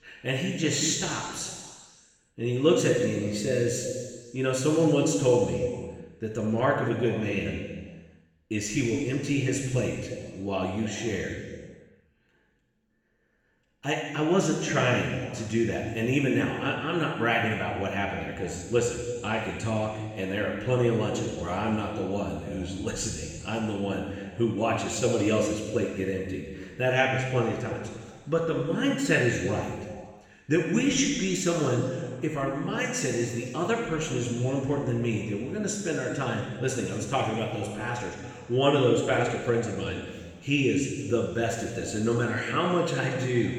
and he just stops and he looks at me and he says, You know, someone once told me that the mark of a good man is he will empty his plate. While you share, i I wasn't trying to do that. And even now, I, I'm not bragging about what happened there, cause listen, I can talk, and there are plenty of lunches where I'm not the one who's listening. I'm the one who watches somebody else's plate get emptied. That happens plenty of times. But the mindset is right that we should be someone, if our mindset is the other person is more important than me, then we're going to spend our time listening. I was talking about those pastors, one of those pastor friends of mine, he is the best at this. And no matter how much I do